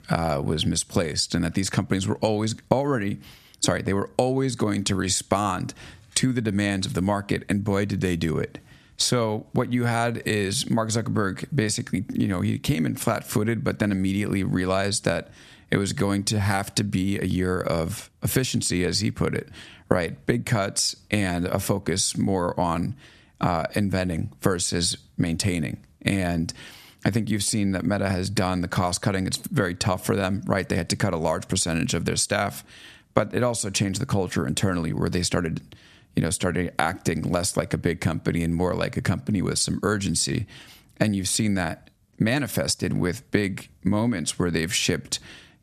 uh, was misplaced and that these companies were always already, sorry, they were always going to respond to the demands of the market, and boy, did they do it. so what you had is mark zuckerberg basically, you know, he came in flat-footed, but then immediately realized that it was going to have to be a year of efficiency, as he put it right big cuts and a focus more on uh, inventing versus maintaining and i think you've seen that meta has done the cost cutting it's very tough for them right they had to cut a large percentage of their staff but it also changed the culture internally where they started you know started acting less like a big company and more like a company with some urgency and you've seen that manifested with big moments where they've shipped